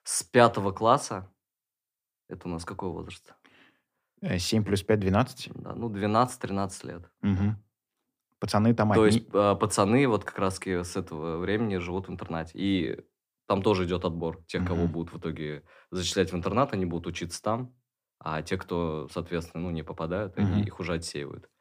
с пятого класса. Это у нас какой возраст? 7 плюс 5, 12? Да, ну, 12-13 лет. Угу. Пацаны там То есть, пацаны, вот как раз с этого времени живут в интернате, и там тоже идет отбор тех, uh-huh. кого будут в итоге зачислять в интернат, они будут учиться там. А те, кто, соответственно, ну не попадают uh-huh. они их уже отсеивают.